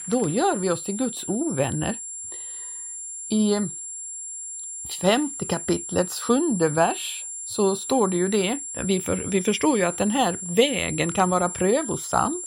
då gör vi oss till Guds ovänner. I 5 kapitlets sjunde vers så står det ju det, vi, för, vi förstår ju att den här vägen kan vara prövosam